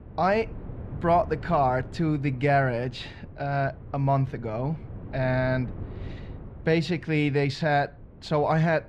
I brought the car to the garage uh, a month ago, and basically they said so. I had